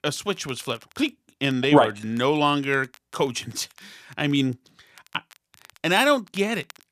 a switch was flipped click and they right. were no longer cogent i mean I, and i don't get it